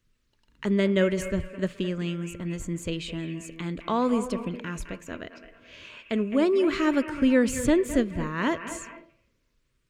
and then notice the the feelings and the sensations and all these different aspects of it and when you have a clear sense of that